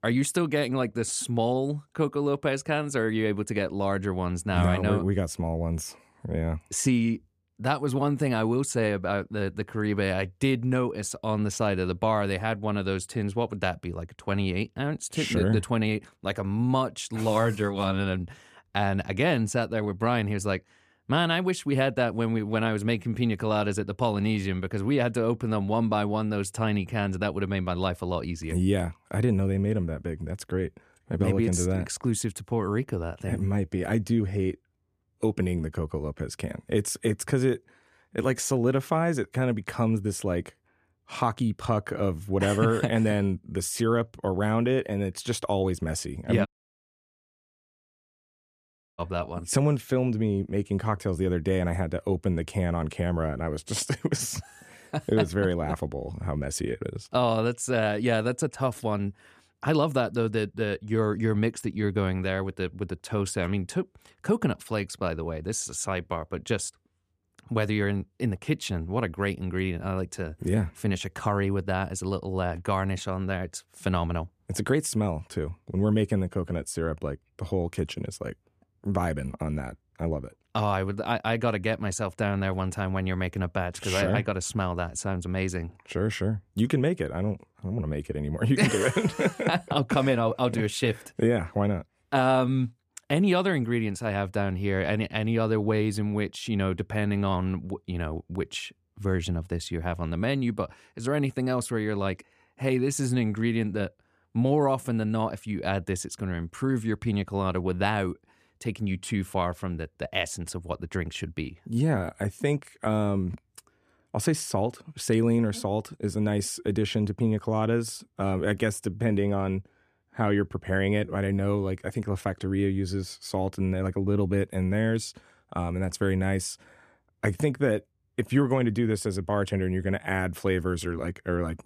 Are you still getting like the small Coco Lopez cans or are you able to get larger ones now? No, I know. We, we got small ones. Yeah. See, that was one thing I will say about the the Caribe. I did notice on the side of the bar they had one of those tins. What would that be like? A twenty eight ounce tin, sure. the, the 28, like a much larger one. And and again, sat there with Brian. He was like, "Man, I wish we had that when we when I was making pina coladas at the Polynesian because we had to open them one by one. Those tiny cans. And that would have made my life a lot easier." Yeah, I didn't know they made them that big. That's great. I Maybe look it's into that. exclusive to Puerto Rico. That thing. It might be. I do hate. Opening the Coca Lopez can, it's it's because it it like solidifies, it kind of becomes this like hockey puck of whatever, and then the syrup around it, and it's just always messy. Yep. I've job that one. Someone filmed me making cocktails the other day, and I had to open the can on camera, and I was just it was it was very laughable how messy it is. Oh, that's uh yeah, that's a tough one. I love that though that the, your your mix that you're going there with the with the toast I mean, to- coconut flakes. By the way, this is a sidebar, but just whether you're in, in the kitchen, what a great ingredient! I like to yeah. finish a curry with that as a little uh, garnish on there. It's phenomenal. It's a great smell too. When we're making the coconut syrup, like the whole kitchen is like vibing on that. I love it. Oh I would I, I got to get myself down there one time when you're making a batch cuz sure. I, I got to smell that it sounds amazing Sure sure you can make it I don't I don't want to make it anymore you can do it I'll come in I'll, I'll do a shift Yeah why not Um any other ingredients I have down here any any other ways in which you know depending on you know which version of this you have on the menu but is there anything else where you're like hey this is an ingredient that more often than not if you add this it's going to improve your piña colada without Taking you too far from the, the essence of what the drink should be. Yeah, I think um, I'll say salt, saline or salt is a nice addition to pina coladas. Um, I guess depending on how you're preparing it. Right, I know like I think La Factoria uses salt and like a little bit in theirs, um, and that's very nice. I think that if you're going to do this as a bartender and you're going to add flavors or like or like